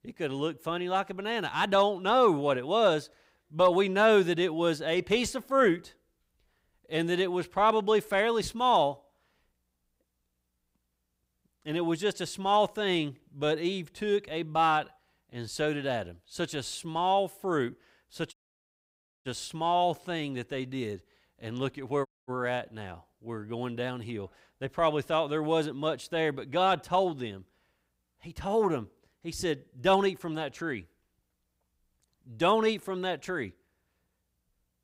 It could have looked funny like a banana. I don't know what it was, but we know that it was a piece of fruit and that it was probably fairly small. And it was just a small thing, but Eve took a bite and so did Adam. Such a small fruit, such a small thing that they did. And look at where we're at now. We're going downhill. They probably thought there wasn't much there, but God told them. He told them. He said, Don't eat from that tree. Don't eat from that tree.